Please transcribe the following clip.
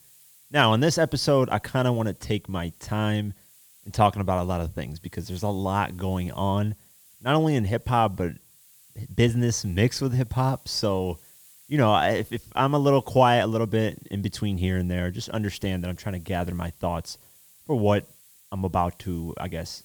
Now, on this episode, I kind of want to take my time and talking about a lot of things because there's a lot going on, not only in hip hop, but business mixed with hip hop. So, you know, if, if I'm a little quiet, a little bit in between here and there, just understand that I'm trying to gather my thoughts for what. I'm about to, I guess,